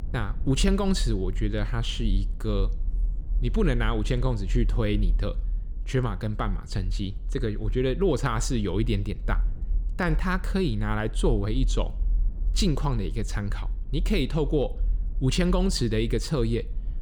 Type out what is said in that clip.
那五千公尺，我觉得它是一个。你不能拿五千公尺去推你的全马跟半马成绩，这个我觉得落差是有一点点大。但它可以拿来作为一种近况的一个参考，你可以透过五千公尺的一个测验